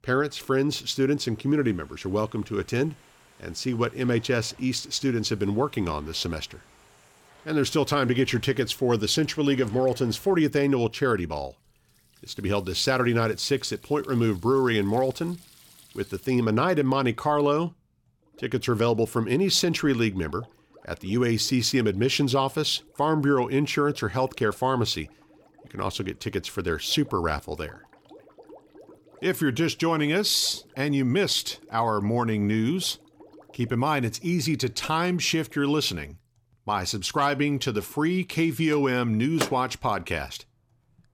Parents, friends, students, and community members are welcome to attend and see what MHS East students have been working on this semester. And there's still time to get your tickets for the Century League of Moralton's 40th Annual Charity Ball. It's to be held this Saturday night at 6 at Point Remove Brewery in Moralton with the theme, A Night in Monte Carlo. Tickets are available from any Century League member, at the UACCM admissions office, Farm Bureau Insurance, or Healthcare Pharmacy, you can also get tickets for their Super Raffle there. If you're just joining us and you missed our morning news, keep in mind it's easy to time shift your listening by subscribing to the free KVOM NewsWatch podcast.